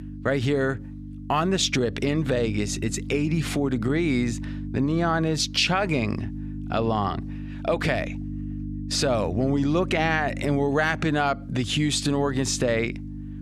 right here, on the strip in Vegas, it's 84 degrees. The neon is chugging along. OK. So when we look at and we're wrapping up the Houston, Oregon